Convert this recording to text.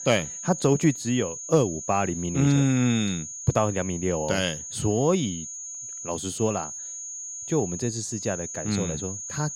对，它轴距只有二五八厘米，嗯，不到两米六哦，对，所以老实说啦，就我们这次试驾的感受来说，嗯、它